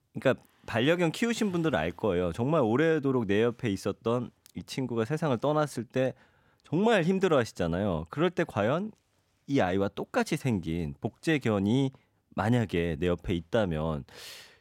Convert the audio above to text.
반려견 키우신 분들 알 거예요. 정말 오래도록 내 옆에 있었던 이 친구가 세상을 떠났을 때 정말 힘들어 하시잖아요. 그럴 때 과연 이 아이와 똑같이 생긴 복제견이 만약에 내 옆에 있다면